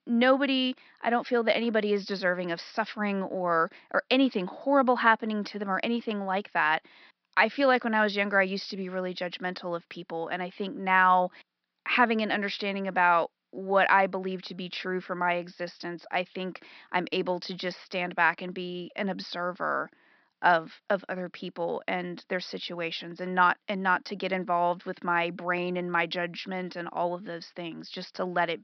nobody i don't feel that anybody is deserving of suffering or or anything horrible happening to them or anything like that i feel like when i was younger i used to be really judgmental of people and i think now Having an understanding about what I believe to be true for my existence, I think I'm able to just stand back and be an observer of of other people and their situations, and not and not to get involved with my brain and my judgment and all of those things, just to let it